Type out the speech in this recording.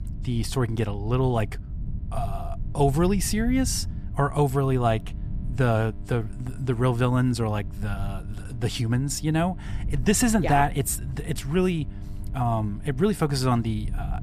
the story can get a little like uh, overly serious or overly like the the the real villains or like the the humans. You know, this isn't yeah. that. It's it's really, um, it really focuses on the. Uh,